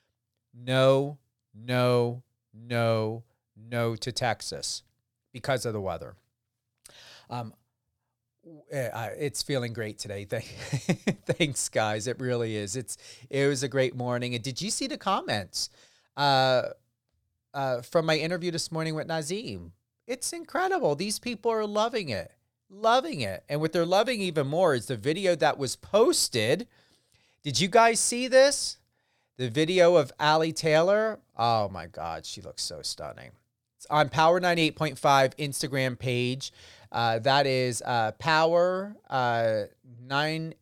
no no no no to texas because of the weather um, it's feeling great today thanks guys it really is it's it was a great morning and did you see the comments uh, uh, from my interview this morning with nazim. it's incredible. these people are loving it. loving it. and what they're loving even more is the video that was posted. did you guys see this? the video of ali taylor. oh my god, she looks so stunning. it's on power 98.5 instagram page. Uh, that is uh, power uh,